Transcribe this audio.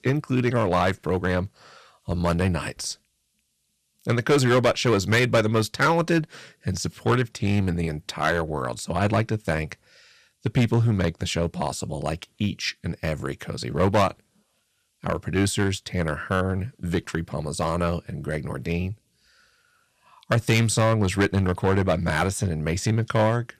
including our live program on Monday nights. And the Cozy Robot Show is made by the most talented and supportive team in the entire world. So I'd like to thank the people who make the show possible, like each and every Cozy Robot. Our producers Tanner Hearn, Victory Palmazano, and Greg Nordine. Our theme song was written and recorded by Madison and Macy McCarg.